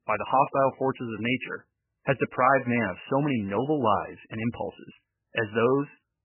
by the hostile forces of nature. Has deprived man of so many noble lives and impulses as those